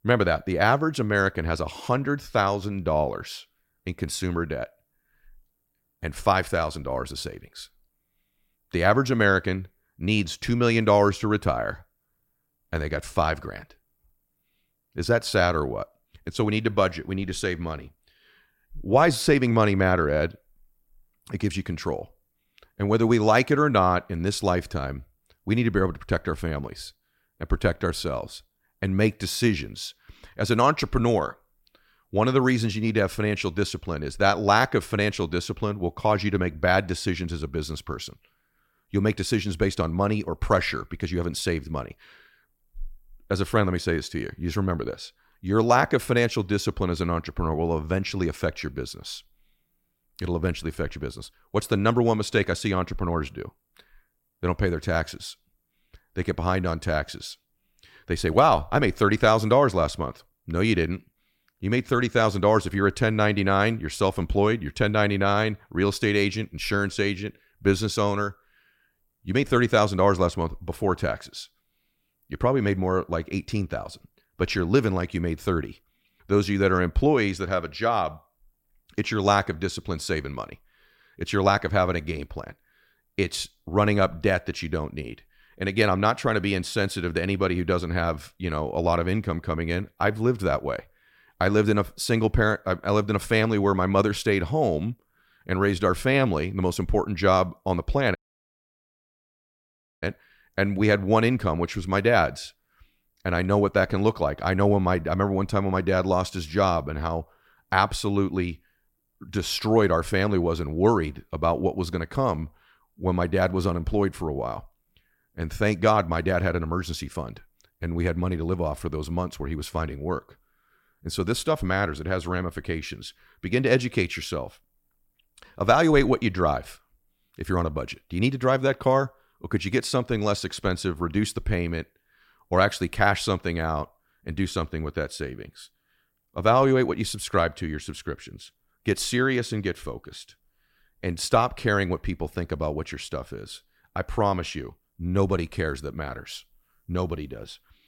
Remember that the average American has $100,000 in consumer debt and $5,000 of savings. The average American needs $2 million to retire and they got five grand. Is that sad or what? And so we need to budget. We need to save money. Why is saving money matter, Ed? It gives you control. And whether we like it or not, in this lifetime, we need to be able to protect our families and protect ourselves and make decisions. As an entrepreneur, one of the reasons you need to have financial discipline is that lack of financial discipline will cause you to make bad decisions as a business person. You'll make decisions based on money or pressure because you haven't saved money. As a friend, let me say this to you. You just remember this. Your lack of financial discipline as an entrepreneur will eventually affect your business. It'll eventually affect your business. What's the number one mistake I see entrepreneurs do? They don't pay their taxes. They get behind on taxes. They say, wow, I made $30,000 last month. No, you didn't. You made $30,000 if you're a 1099, you're self-employed, you're 1099, real estate agent, insurance agent, business owner, you made $30,000 last month before taxes. You probably made more like 18,000, but you're living like you made 30. Those of you that are employees that have a job, it's your lack of discipline saving money. It's your lack of having a game plan. It's running up debt that you don't need. And again, I'm not trying to be insensitive to anybody who doesn't have, you know, a lot of income coming in. I've lived that way. I lived in a single parent I lived in a family where my mother stayed home and raised our family, the most important job on the planet and we had one income which was my dad's and i know what that can look like i know when my i remember one time when my dad lost his job and how absolutely destroyed our family was and worried about what was going to come when my dad was unemployed for a while and thank god my dad had an emergency fund and we had money to live off for those months where he was finding work and so this stuff matters it has ramifications begin to educate yourself evaluate what you drive if you're on a budget do you need to drive that car or could you get something less expensive, reduce the payment or actually cash something out and do something with that savings. Evaluate what you subscribe to, your subscriptions. Get serious and get focused and stop caring what people think about what your stuff is. I promise you, nobody cares that matters. Nobody does.